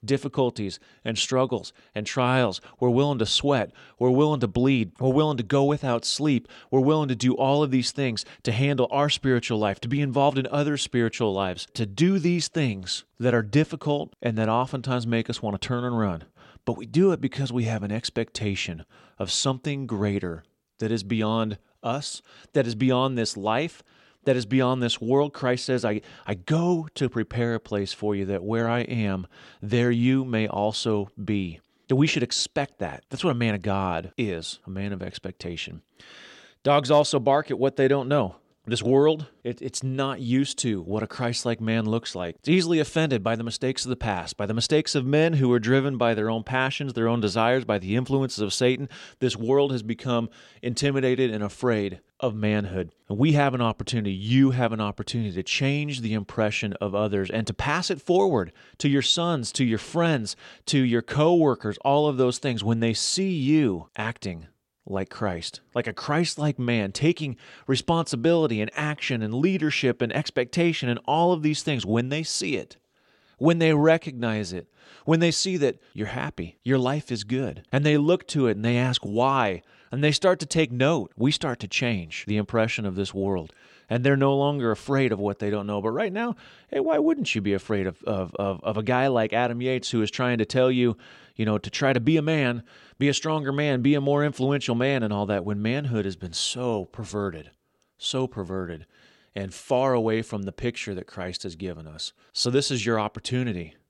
difficulties and struggles and trials. We're willing to sweat. We're willing to bleed. We're willing to go without sleep. We're willing to do all of these things to handle our spiritual life, to be involved in other spiritual lives, to do these things that are difficult and that oftentimes make us want to turn and run. But we do it because we have an expectation of something greater that is beyond us, that is beyond this life. That is beyond this world, Christ says, I, I go to prepare a place for you that where I am, there you may also be. We should expect that. That's what a man of God is, a man of expectation. Dogs also bark at what they don't know. This world, it's not used to what a Christ like man looks like. It's easily offended by the mistakes of the past, by the mistakes of men who are driven by their own passions, their own desires, by the influences of Satan. This world has become intimidated and afraid of manhood. And we have an opportunity, you have an opportunity to change the impression of others and to pass it forward to your sons, to your friends, to your co workers, all of those things when they see you acting. Like Christ, like a Christ like man taking responsibility and action and leadership and expectation and all of these things when they see it when they recognize it, when they see that you're happy, your life is good, and they look to it and they ask why, and they start to take note, we start to change the impression of this world, and they're no longer afraid of what they don't know, but right now, hey, why wouldn't you be afraid of, of, of, of a guy like adam yates who is trying to tell you, you know, to try to be a man, be a stronger man, be a more influential man, and all that when manhood has been so perverted, so perverted. And far away from the picture that Christ has given us. So this is your opportunity.